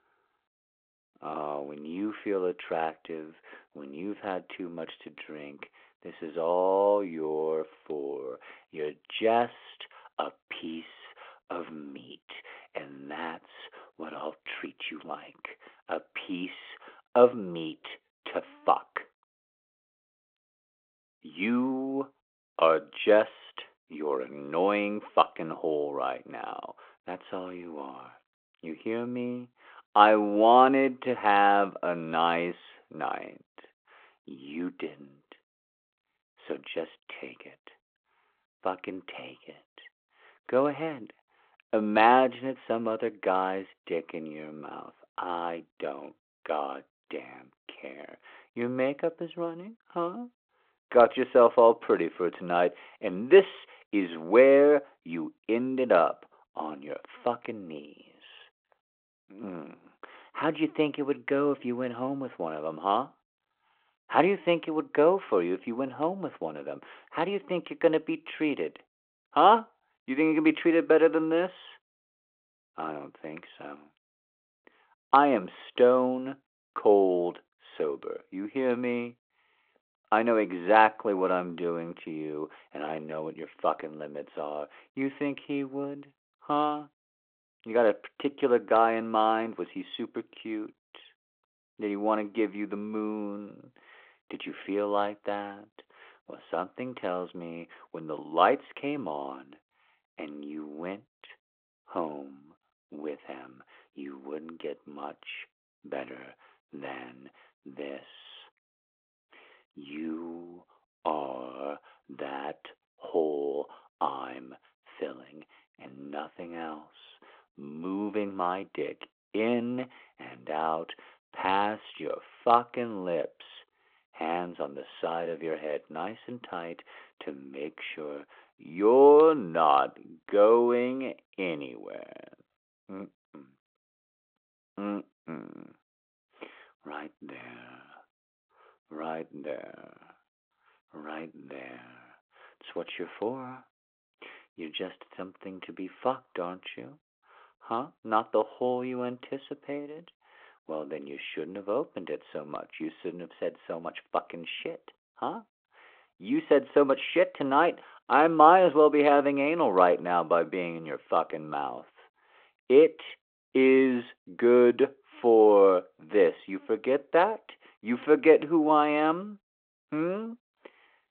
when you feel attractive, when you've had too much to drink, this is all you're for. You're just a piece of meat. And that's what I'll treat you like a piece of meat to fuck. You are just your annoying fucking hole right now. That's all you are. You hear me? I wanted to have a nice night. You didn't. So just take it. Fucking take it. Go ahead. Imagine it's some other guy's dick in your mouth. I don't goddamn care. Your makeup is running, huh? Got yourself all pretty for tonight, and this is where you ended up on your fucking knees. Mm. How do you think it would go if you went home with one of them, huh? How do you think it would go for you if you went home with one of them? How do you think you're gonna be treated, huh? You think you can be treated better than this? I don't think so. I am stone cold sober. You hear me? I know exactly what I'm doing to you, and I know what your fucking limits are. You think he would, huh? You got a particular guy in mind? Was he super cute? Did he want to give you the moon? Did you feel like that? Well, something tells me when the lights came on and you went home with him, you wouldn't get much better than this you are that hole i'm filling and nothing else moving my dick in and out past your fucking lips hands on the side of your head nice and tight to make sure you're not going anywhere mm mm right there Right there. Right there. That's what you're for. You're just something to be fucked, aren't you? Huh? Not the hole you anticipated? Well, then you shouldn't have opened it so much. You shouldn't have said so much fucking shit, huh? You said so much shit tonight, I might as well be having anal right now by being in your fucking mouth. It. Is good for this. You forget that? You forget who I am? Hmm?